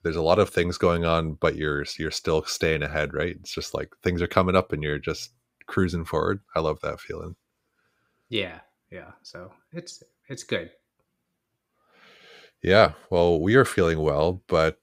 there's a lot of things going on, but you're you're still staying ahead, right? It's just like things are coming up and you're just cruising forward. I love that feeling. Yeah, yeah. So it's it's good. Yeah, well, we are feeling well, but